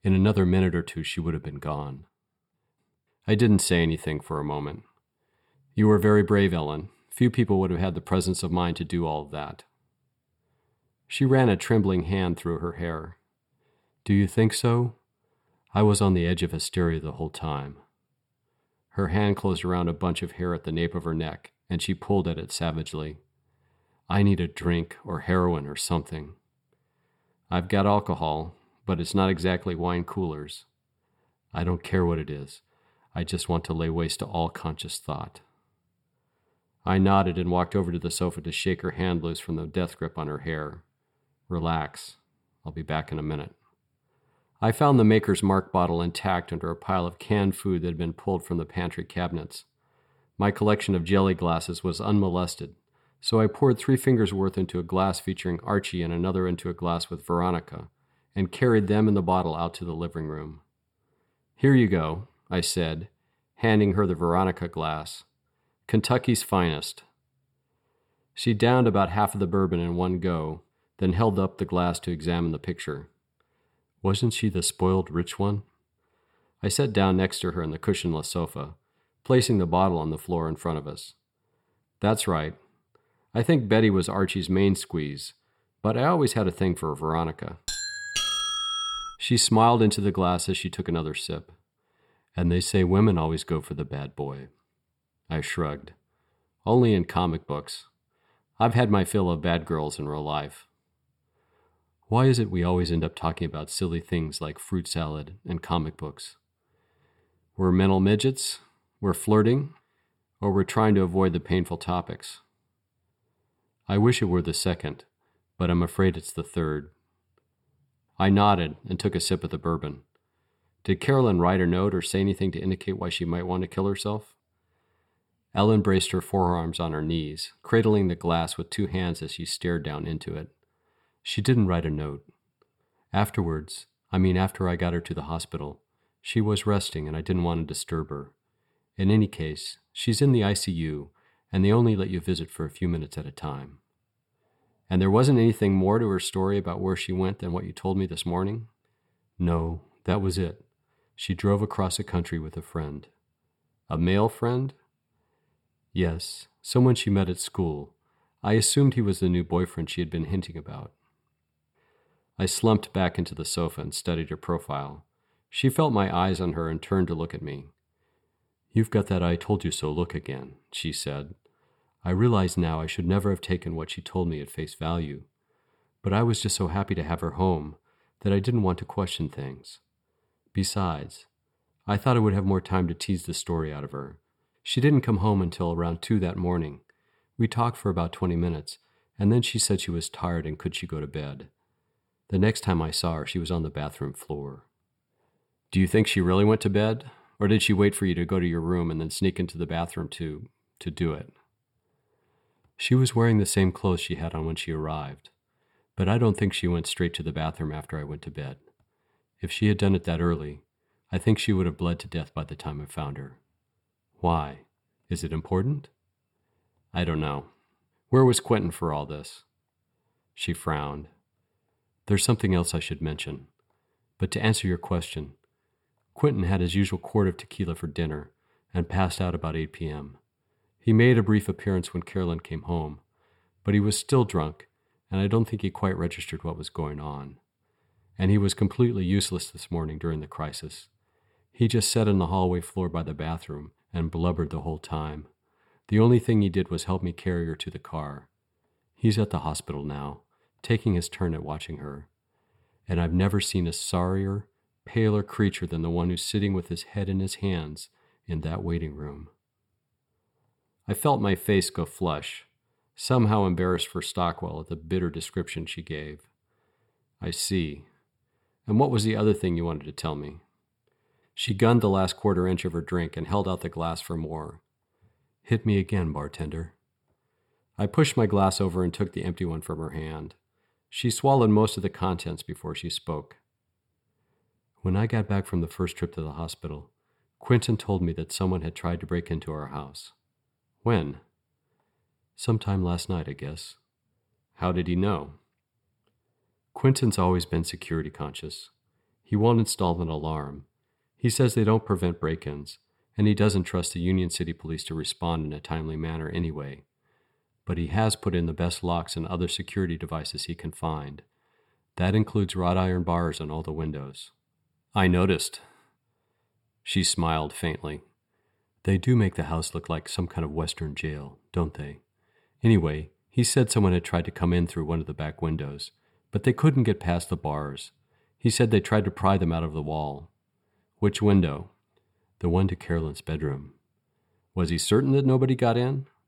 In another minute or two she would have been gone. I didn't say anything for a moment. You were very brave, Ellen. Few people would have had the presence of mind to do all of that. She ran a trembling hand through her hair. Do you think so? I was on the edge of hysteria the whole time. Her hand closed around a bunch of hair at the nape of her neck, and she pulled at it savagely. I need a drink or heroin or something. I've got alcohol, but it's not exactly wine coolers. I don't care what it is. I just want to lay waste to all conscious thought. I nodded and walked over to the sofa to shake her hand loose from the death grip on her hair. Relax. I'll be back in a minute. I found the maker's mark bottle intact under a pile of canned food that had been pulled from the pantry cabinets. My collection of jelly glasses was unmolested. So I poured three fingers' worth into a glass featuring Archie and another into a glass with Veronica, and carried them and the bottle out to the living room. Here you go, I said, handing her the Veronica glass. Kentucky's finest. She downed about half of the bourbon in one go, then held up the glass to examine the picture. Wasn't she the spoiled rich one? I sat down next to her on the cushionless sofa, placing the bottle on the floor in front of us. That's right. I think Betty was Archie's main squeeze, but I always had a thing for Veronica. She smiled into the glass as she took another sip. And they say women always go for the bad boy. I shrugged. Only in comic books. I've had my fill of bad girls in real life. Why is it we always end up talking about silly things like fruit salad and comic books? We're mental midgets, we're flirting, or we're trying to avoid the painful topics. I wish it were the second, but I'm afraid it's the third. I nodded and took a sip of the bourbon. Did Carolyn write a note or say anything to indicate why she might want to kill herself? Ellen braced her forearms on her knees, cradling the glass with two hands as she stared down into it. She didn't write a note. Afterwards, I mean after I got her to the hospital, she was resting and I didn't want to disturb her. In any case, she's in the ICU and they only let you visit for a few minutes at a time. And there wasn't anything more to her story about where she went than what you told me this morning? No, that was it. She drove across the country with a friend. A male friend? Yes, someone she met at school. I assumed he was the new boyfriend she had been hinting about. I slumped back into the sofa and studied her profile. She felt my eyes on her and turned to look at me. You've got that I told you so look again, she said. I realize now I should never have taken what she told me at face value but I was just so happy to have her home that I didn't want to question things besides I thought I would have more time to tease the story out of her she didn't come home until around 2 that morning we talked for about 20 minutes and then she said she was tired and could she go to bed the next time I saw her she was on the bathroom floor do you think she really went to bed or did she wait for you to go to your room and then sneak into the bathroom to to do it she was wearing the same clothes she had on when she arrived, but I don't think she went straight to the bathroom after I went to bed. If she had done it that early, I think she would have bled to death by the time I found her. Why? Is it important? I don't know. Where was Quentin for all this? She frowned. There's something else I should mention. But to answer your question, Quentin had his usual quart of tequila for dinner and passed out about 8 p.m. He made a brief appearance when Carolyn came home, but he was still drunk and I don't think he quite registered what was going on. And he was completely useless this morning during the crisis. He just sat on the hallway floor by the bathroom and blubbered the whole time. The only thing he did was help me carry her to the car. He's at the hospital now, taking his turn at watching her, and I've never seen a sorrier, paler creature than the one who's sitting with his head in his hands in that waiting room. I felt my face go flush, somehow embarrassed for Stockwell at the bitter description she gave. I see. And what was the other thing you wanted to tell me? She gunned the last quarter inch of her drink and held out the glass for more. Hit me again, bartender. I pushed my glass over and took the empty one from her hand. She swallowed most of the contents before she spoke. When I got back from the first trip to the hospital, Quinton told me that someone had tried to break into our house. When? Sometime last night, I guess. How did he know? Quinton's always been security conscious. He won't install an alarm. He says they don't prevent break ins, and he doesn't trust the Union City Police to respond in a timely manner anyway. But he has put in the best locks and other security devices he can find. That includes wrought iron bars on all the windows. I noticed. She smiled faintly. They do make the house look like some kind of Western jail, don't they? Anyway, he said someone had tried to come in through one of the back windows, but they couldn't get past the bars. He said they tried to pry them out of the wall. Which window? The one to Carolyn's bedroom. Was he certain that nobody got in?